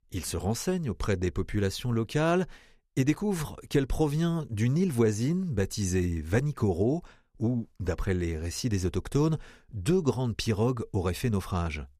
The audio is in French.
il se renseigne auprès des populations locales et découvre qu'elle provient d'une île voisine baptisée Vanikoro, où, d'après les récits des Autochtones, deux grandes pirogues auraient fait naufrage.